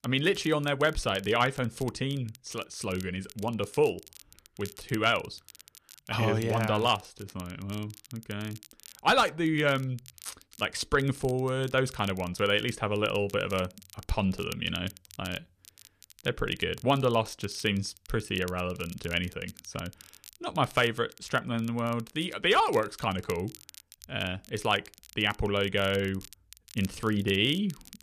I mean, literally on their website, the iPhone 14 slogan is "wonderful" with two L's. And oh yeah. Wonderlust. It's like, well, okay. I like the um, like spring forward those kind of ones where they at least have a little bit of a, a pun to them, you know, like. They're pretty good. Wonderlust just seems pretty irrelevant to anything, so not my favourite strapman in the world. The the artwork's kind of cool. Uh, it's like the Apple logo in three D.